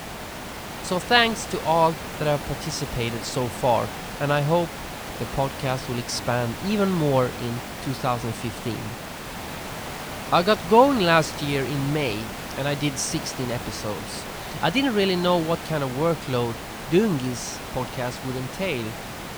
So, thanks to all that have participated so far, and I hope. The podcast will expand even more in 2015. I got going last year in May and I did 16 episodes. I didn't really know what kind of workload doing this podcast would entail,